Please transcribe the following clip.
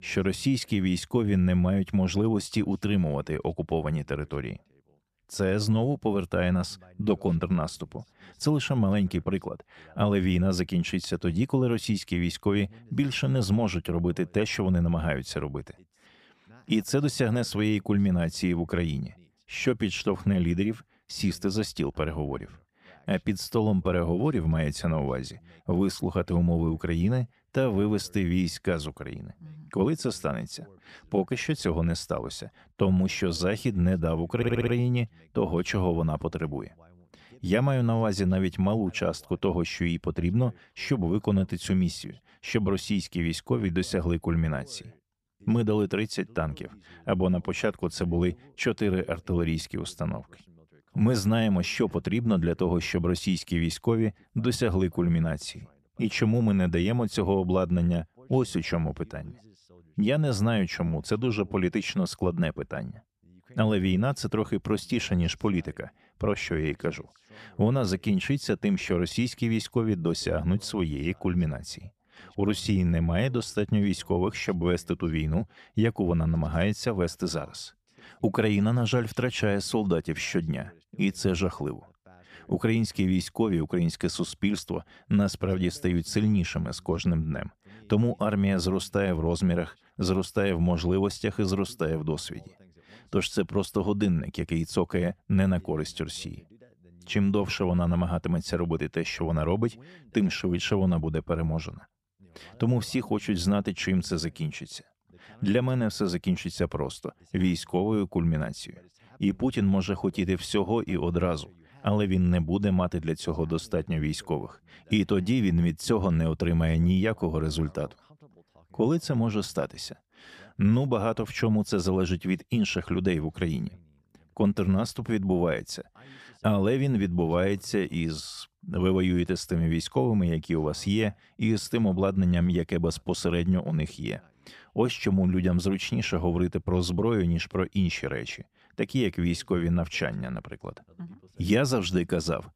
що російські військові не мають можливості утримувати окуповані території. Це знову повертає нас до контрнаступу. Це лише маленький приклад. Але війна закінчиться тоді, коли російські військові більше не зможуть робити те, що вони намагаються робити, і це досягне своєї кульмінації в Україні, що підштовхне лідерів сісти за стіл переговорів. А під столом переговорів мається на увазі вислухати умови України та вивести війська з України. Коли це станеться, поки що цього не сталося, тому що Захід не дав Україні того, чого вона потребує. Я маю на увазі навіть малу частку того, що їй потрібно, щоб виконати цю місію, щоб російські військові досягли кульмінації. Ми дали 30 танків або на початку це були 4 артилерійські установки. Ми знаємо, що потрібно для того, щоб російські військові досягли кульмінації, і чому ми не даємо цього обладнання. Ось у чому питання? Я не знаю, чому це дуже політично складне питання, але війна це трохи простіше ніж політика. Про що я й кажу? Вона закінчиться тим, що російські військові досягнуть своєї кульмінації. У Росії немає достатньо військових, щоб вести ту війну, яку вона намагається вести зараз. Україна, на жаль, втрачає солдатів щодня, і це жахливо. Українські військові, українське суспільство насправді стають сильнішими з кожним днем, тому армія зростає в розмірах, зростає в можливостях і зростає в досвіді. Тож це просто годинник, який цокає не на користь Росії. Чим довше вона намагатиметься робити те, що вона робить, тим швидше вона буде переможена. Тому всі хочуть знати, чим це закінчиться. Для мене все закінчиться просто військовою кульмінацією. І Путін може хотіти всього і одразу. Але він не буде мати для цього достатньо військових, і тоді він від цього не отримає ніякого результату. Коли це може статися? Ну, багато в чому це залежить від інших людей в Україні. Контрнаступ відбувається, але він відбувається із ви воюєте з тими військовими, які у вас є, і з тим обладнанням, яке безпосередньо у них є. Ось чому людям зручніше говорити про зброю, ніж про інші речі. Такі, як військові навчання, наприклад, mm-hmm. я завжди казав,